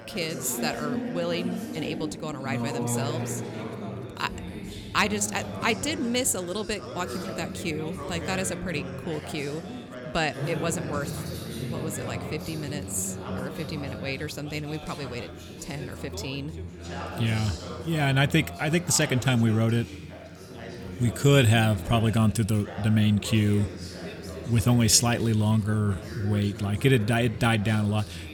kids that are willing and able to go on a ride by themselves. I I just I, I did miss a little bit walking through that queue. Like that is a pretty cool queue, but it wasn't worth what was it like 50 minutes or a 50 minute wait or something and we probably waited 10 or 15. Yeah. Yeah, and I think I think the second time we wrote it we could have probably gone through the the main queue. With only slightly longer weight, like it had died, died down a lot.